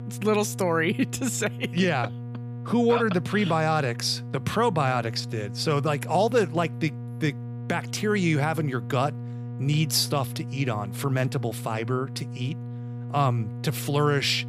little story to say yeah who ordered the prebiotics the probiotics did so like all the like the the bacteria you have in your gut needs stuff to eat on fermentable fiber to eat um to flourish